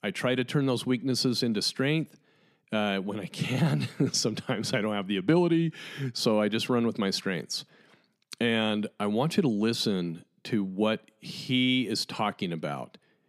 I try to turn those weaknesses into strength uh, when I can. Sometimes I don't have the ability, so I just run with my strengths. And I want you to listen to what he is talking about.